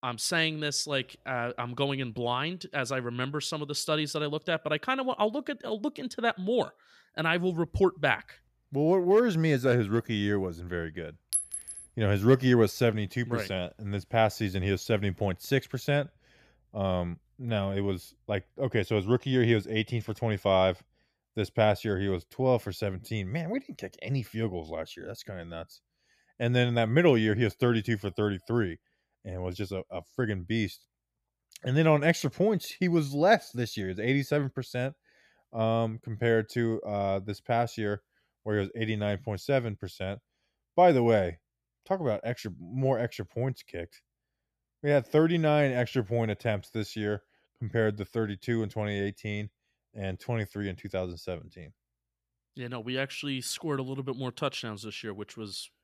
I'm saying this like uh, I'm going in blind as I remember some of the studies that I looked at, but I kind of i'll look at I'll look into that more, and I will report back. Well, what worries me is that his rookie year wasn't very good. You know, his rookie year was seventy two percent, and this past season he was seventy point six percent. Um, Now it was like, okay, so his rookie year he was eighteen for twenty five. This past year he was twelve for seventeen. Man, we didn't kick any field goals last year. That's kind of nuts. And then in that middle year he was thirty two for thirty three, and was just a, a frigging beast. And then on extra points he was less this year. It's eighty seven percent compared to uh this past year. It was eighty nine point seven percent. By the way, talk about extra, more extra points kicked. We had thirty nine extra point attempts this year compared to thirty two in twenty eighteen and twenty three in two thousand seventeen. Yeah, no, we actually scored a little bit more touchdowns this year, which was